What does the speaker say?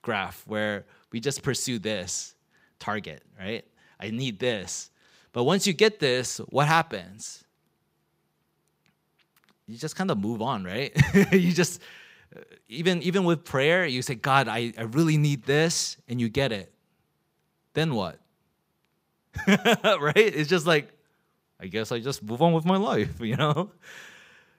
graph where we just pursue this target right i need this but once you get this what happens you just kind of move on right you just even, even with prayer, you say, God, I, I really need this, and you get it. Then what? right? It's just like, I guess I just move on with my life, you know?